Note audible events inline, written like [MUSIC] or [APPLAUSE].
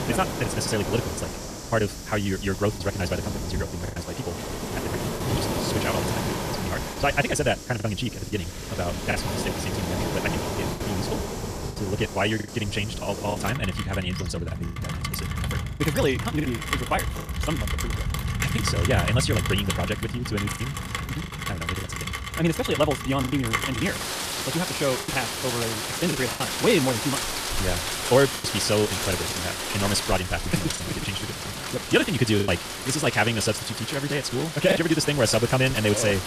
Yeah. It's not that it's necessarily political. It's like part of how your your growth is recognized by the company, is your growth being recognized by people at the company, and if mm-hmm. you just switch out all the time, it's going to be hard. So I I think I said that kind of tongue in cheek at the beginning. About asking to stay with the same team and manager, but I think it could be useful to look at why you're getting changed all all the time, and if you have any influence over that, maybe make that an explicit effort. Yeah, because really, continuity is required for some level of career growth. I think so. Yeah, unless you're like bringing the project with you to a new team. Mm-hmm. I don't know. Maybe that's a thing. I mean, especially at levels beyond senior engineer. It's like you have to show impact over a extended period of time, way more than 2 months. Yeah. Or just be so incredible that you have enormous broad impact in 2 months [LAUGHS] and then get changed to a different team. Yep. The other thing you could do is like this is like having a substitute teacher every day at school. Okay. Did you ever do this thing where a sub would come in and they would oh. say